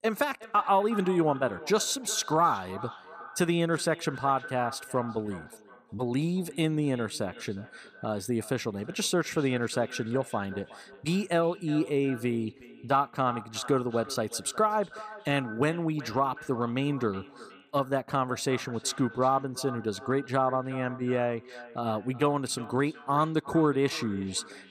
In fact, I- I'll even do you one better. Just subscribe to the Intersection Podcast from Believe. Believe in the Intersection uh, is the official name, but just search for the Intersection. You'll find it. B L E A V. Dot com. You can just go to the website, subscribe. And when we drop the remainder of that conversation with Scoop Robinson, who does a great job on the NBA, uh, we go into some great on the court issues.